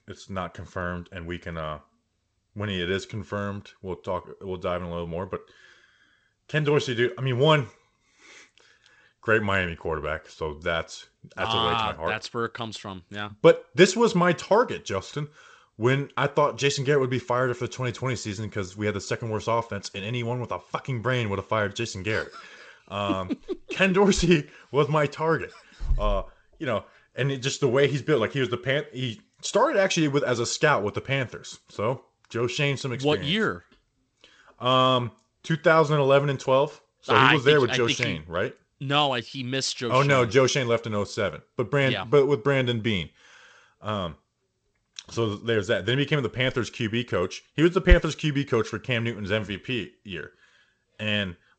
it's not confirmed and we can uh when he, it is confirmed, we'll talk we'll dive in a little more. But Ken Dorsey, dude I mean, one, great Miami quarterback, so that's that's ah, a my heart. That's where it comes from. Yeah. But this was my target, Justin, when I thought Jason Garrett would be fired for the twenty twenty season because we had the second worst offense and anyone with a fucking brain would have fired Jason Garrett. Um Ken Dorsey was my target. Uh you know and it just the way he's built like he was the Panth- he started actually with as a scout with the Panthers so Joe Shane some experience What year Um 2011 and 12 so he uh, was I there think, with Joe I Shane he, right No I, he missed Joe oh, Shane Oh no Joe Shane left in 07 but brand yeah. but with Brandon Bean Um so there's that then he became the Panthers QB coach he was the Panthers QB coach for Cam Newton's MVP year and